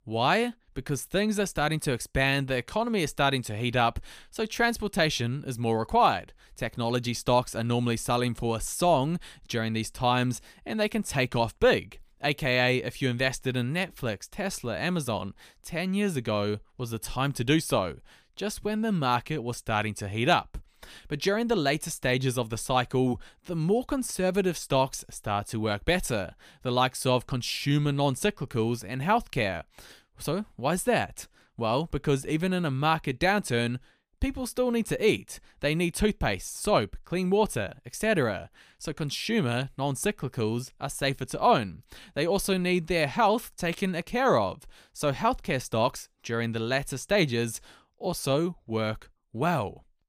Why? Because things are starting to expand, the economy is starting to heat up, so transportation is more required. Technology stocks are normally selling for a song during these times and they can take off big. AKA, if you invested in Netflix, Tesla, Amazon, 10 years ago was the time to do so, just when the market was starting to heat up. But during the later stages of the cycle, the more conservative stocks start to work better. The likes of consumer non-cyclicals and healthcare. So why is that? Well, because even in a market downturn, people still need to eat. They need toothpaste, soap, clean water, etc. So consumer non-cyclicals are safer to own. They also need their health taken care of. So healthcare stocks during the latter stages also work well.